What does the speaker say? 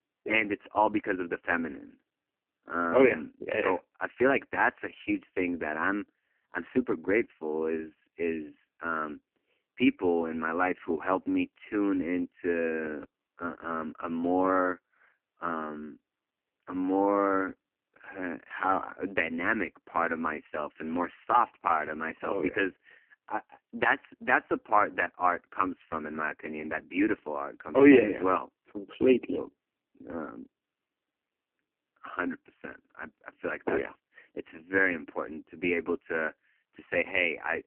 and it's all because of the feminine. Um, oh yeah! yeah so yeah. I feel like that's a huge thing that I'm. I'm super grateful. Is is um, people in my life who helped me tune into uh, um, a more, um, a more uh, how dynamic part of myself and more soft part of myself oh, because yeah. I, that's that's the part that art comes from, in my opinion. That beautiful art comes oh, yeah, from yeah. as well. Completely. So, um 100%. I, I feel like that's oh, yeah. it's very important to be able to to say hey, I